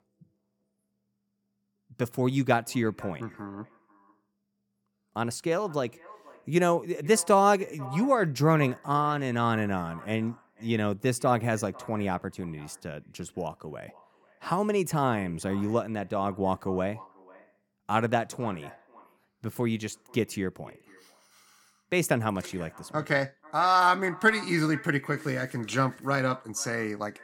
before you got to your point. Mm-hmm. On a scale of like, you know, this dog, you are droning on and on and on. And, you know, this dog has like 20 opportunities to just walk away. How many times are you letting that dog walk away out of that 20 before you just get to your point? Based on how much you like this movie. Okay. Uh, I mean pretty easily, pretty quickly I can jump right up and say like